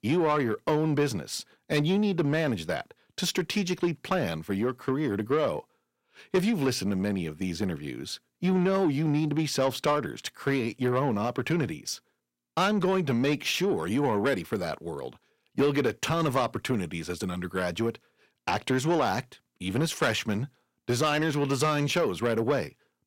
you are your own business, and you need to manage that. To strategically plan for your career to grow. If you've listened to many of these interviews, you know you need to be self starters to create your own opportunities. I'm going to make sure you are ready for that world. You'll get a ton of opportunities as an undergraduate. Actors will act, even as freshmen. Designers will design shows right away.